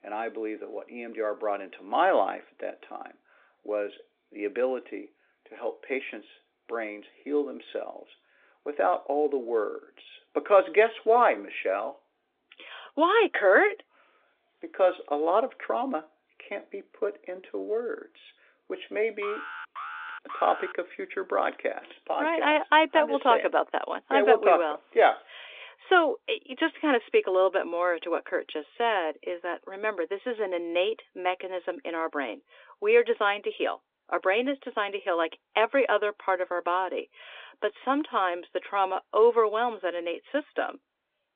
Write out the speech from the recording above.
And I believe that what EMDR brought into my life at that time was the ability to help patients' brains heal themselves without all the words. Because guess why, Michelle? Why, Kurt? Because a lot of trauma can't be put into words, which may be. A topic of future broadcast. Podcasts. Right. I, I bet we'll saying. talk about that one. Yeah, I we'll bet we will. About, yeah. So just to kind of speak a little bit more to what Kurt just said, is that remember, this is an innate mechanism in our brain. We are designed to heal. Our brain is designed to heal like every other part of our body. But sometimes the trauma overwhelms that innate system